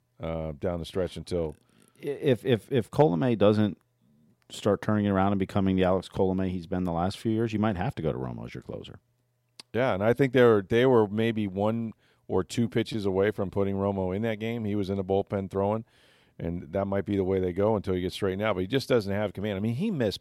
uh, down the stretch until, if if if Colome doesn't start turning around and becoming the Alex Colomay he's been the last few years, you might have to go to Romo as your closer. Yeah, and I think they were they were maybe one or two pitches away from putting Romo in that game. He was in the bullpen throwing and that might be the way they go until he gets straightened out but he just doesn't have command i mean he